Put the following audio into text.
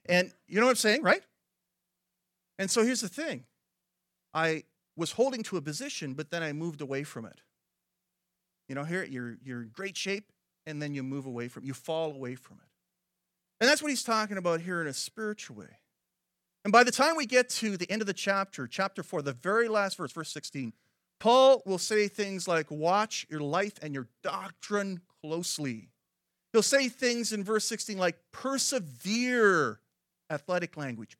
And you know what I'm saying, right? And so here's the thing I was holding to a position, but then I moved away from it. You know, here, you're you're in great shape, and then you move away from you fall away from it. And that's what he's talking about here in a spiritual way. And by the time we get to the end of the chapter, chapter 4, the very last verse, verse 16, Paul will say things like, Watch your life and your doctrine closely. He'll say things in verse 16 like, Persevere, athletic language,